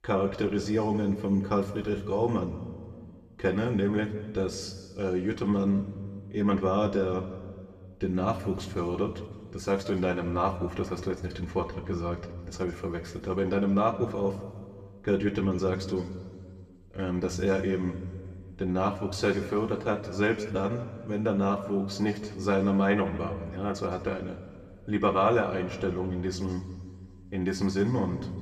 Charakterisierungen von Karl Friedrich Gaumann kenne, nämlich, dass äh, Jüttemann jemand war, der den Nachwuchs fördert. Das sagst du in deinem Nachruf, das hast du jetzt nicht im Vortrag gesagt, das habe ich verwechselt, aber in deinem Nachruf auf Gerhard Düttemann sagst du, dass er eben den Nachwuchs sehr gefördert hat, selbst dann, wenn der Nachwuchs nicht seiner Meinung war. Also er hatte eine liberale Einstellung in diesem, in diesem Sinn und